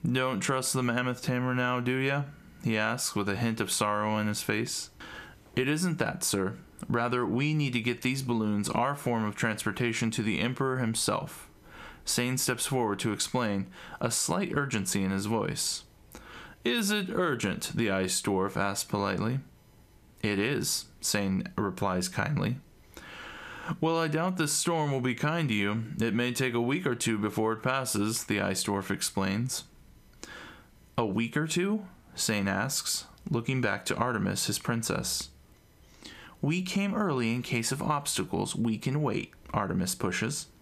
Don't trust the mammoth tamer now, do ya? he asks, with a hint of sorrow in his face. It isn't that, sir. Rather, we need to get these balloons, our form of transportation, to the Emperor himself. Sane steps forward to explain, a slight urgency in his voice. Is it urgent? the Ice Dwarf asks politely. It is, Sane replies kindly. Well, I doubt this storm will be kind to you. It may take a week or two before it passes, the Ice Dwarf explains. A week or two? Sane asks, looking back to Artemis, his princess. We came early in case of obstacles. We can wait. Artemis pushes.